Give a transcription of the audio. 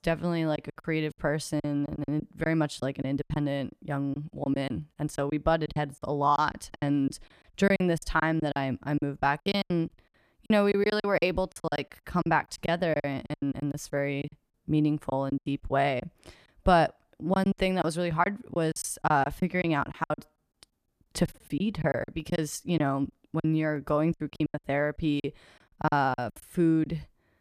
definitely like a creative person and very much like an independent young woman. And so we butted heads a lot. And during this time that I I moved back in, you know, we really were able to like come back together in in this very meaningful and deep way. But one thing that was really hard was uh, figuring out how to feed her because, you know, when you're going through chemotherapy, uh, food,